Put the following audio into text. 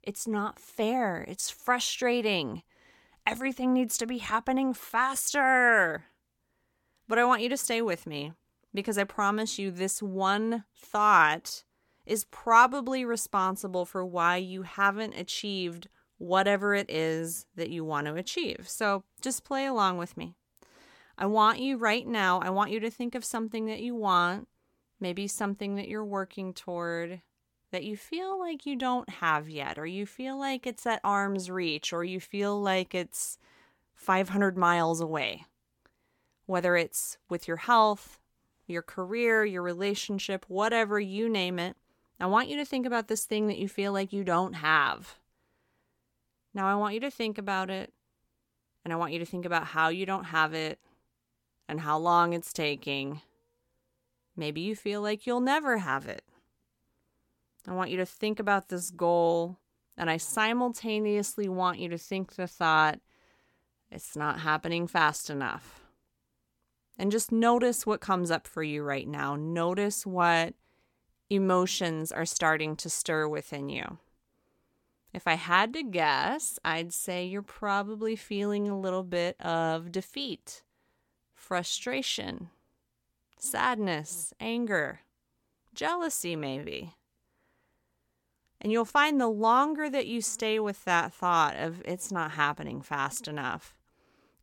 It's not fair. It's frustrating. Everything needs to be happening faster. But I want you to stay with me because I promise you, this one thought is probably responsible for why you haven't achieved whatever it is that you want to achieve. So just play along with me. I want you right now, I want you to think of something that you want, maybe something that you're working toward. That you feel like you don't have yet, or you feel like it's at arm's reach, or you feel like it's 500 miles away. Whether it's with your health, your career, your relationship, whatever you name it, I want you to think about this thing that you feel like you don't have. Now, I want you to think about it, and I want you to think about how you don't have it, and how long it's taking. Maybe you feel like you'll never have it. I want you to think about this goal, and I simultaneously want you to think the thought, it's not happening fast enough. And just notice what comes up for you right now. Notice what emotions are starting to stir within you. If I had to guess, I'd say you're probably feeling a little bit of defeat, frustration, sadness, anger, jealousy, maybe. And you'll find the longer that you stay with that thought of it's not happening fast enough,